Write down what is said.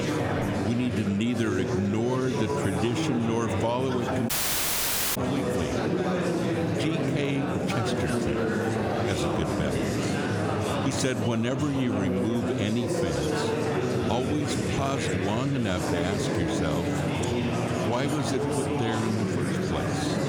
we need to neither ignore the tradition nor follow it completely. G. K. Chesterton has a good balance. He said, Whenever you remove any fence, Always pause long enough to ask yourself, why was it put there in the first place?